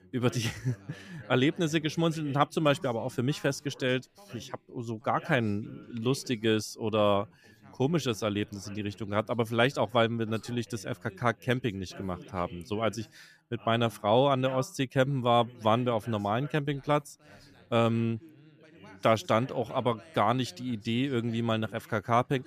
über die Erlebnisse geschmunzelt und habe zum Beispiel aber auch für mich festgestellt, ich habe so gar kein lustiges oder komisches Erlebnis in die Richtung gehabt. Aber vielleicht auch, weil wir natürlich das FKK-Camping nicht gemacht haben. So, als ich mit meiner Frau an der Ostsee campen war, waren wir auf einem normalen Campingplatz. Ähm, da stand auch aber gar nicht die Idee, irgendwie mal nach